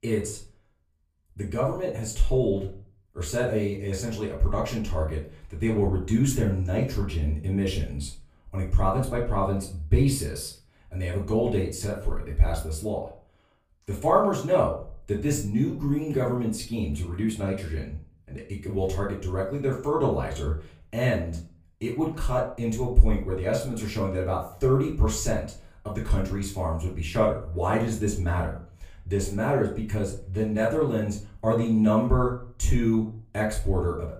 it's the government has told or set a essentially a production target that they will reduce their nitrogen emissions on a province by province basis and they have a goal date set for it they passed this law the farmers know that this new green government scheme to reduce nitrogen and it will target directly their fertilizer and it would cut into a point where the estimates are showing that about 30% of the country's farms would be shuttered. Why does this matter? This matters because the Netherlands are the number two exporter of